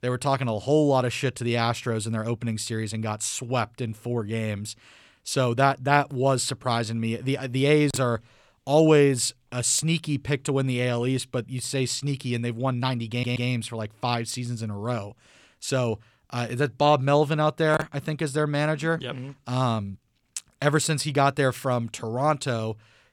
They were talking a whole lot of shit to the Astros in their opening series and got swept in four games, so that that was surprising me. the The A's are always a sneaky pick to win the AL East, but you say sneaky and they've won ninety games for like five seasons in a row. So uh, is that Bob Melvin out there, I think, is their manager. Yep. Mm-hmm. Um, ever since he got there from Toronto.